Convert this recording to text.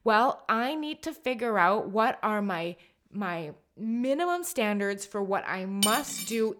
Well, I need to figure out what are my, my, Minimum standards for what I must do